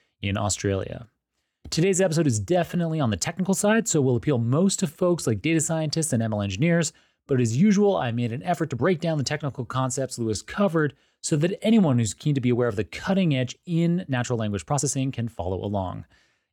In Australia. Today's episode is definitely on the technical side, so it will appeal most to folks like data scientists and ML engineers. But as usual, I made an effort to break down the technical concepts Lewis covered so that anyone who's keen to be aware of the cutting edge in natural language processing can follow along.